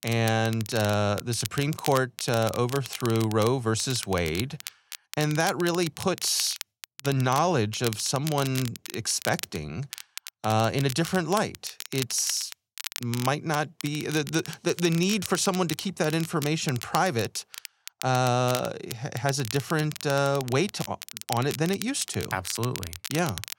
and uh, the Supreme Court uh, overthrew Roe v.ersus Wade, and that really puts the knowledge of someone expecting uh, in a different light. It's might not be the, the the need for someone to keep that information private uh, has a different uh, weight on it than it used to. Absolutely, yeah.